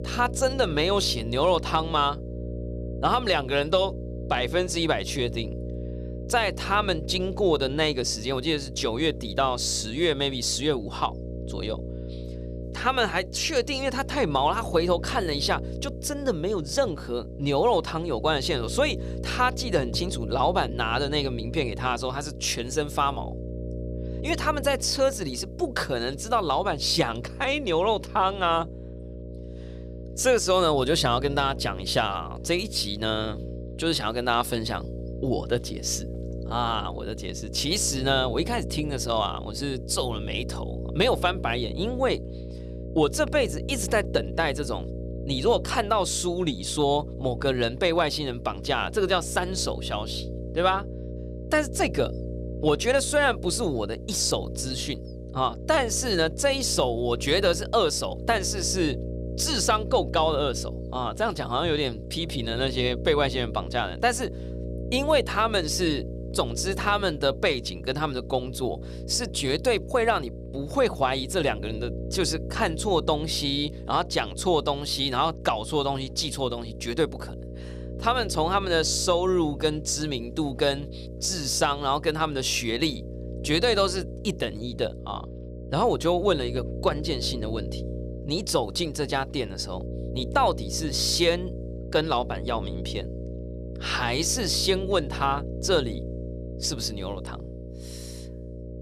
他真的没有写牛肉汤吗？”然后他们两个人都百分之一百确定，在他们经过的那个时间，我记得是九月底到十月，maybe 十月五号。左右，他们还确定，因为他太毛了，他回头看了一下，就真的没有任何牛肉汤有关的线索。所以他记得很清楚，老板拿的那个名片给他的时候，他是全身发毛，因为他们在车子里是不可能知道老板想开牛肉汤啊。这个时候呢，我就想要跟大家讲一下这一集呢，就是想要跟大家分享我的解释。啊，我的解释其实呢，我一开始听的时候啊，我是皱了眉头，没有翻白眼，因为我这辈子一直在等待这种。你如果看到书里说某个人被外星人绑架了，这个叫三手消息，对吧？但是这个我觉得虽然不是我的一手资讯啊，但是呢，这一手我觉得是二手，但是是智商够高的二手啊。这样讲好像有点批评的那些被外星人绑架人，但是因为他们是。总之，他们的背景跟他们的工作是绝对会让你不会怀疑这两个人的，就是看错东西，然后讲错东西，然后搞错东西，记错东西，绝对不可能。他们从他们的收入、跟知名度、跟智商，然后跟他们的学历，绝对都是一等一的啊。然后我就问了一个关键性的问题：你走进这家店的时候，你到底是先跟老板要名片，还是先问他这里？是不是牛肉汤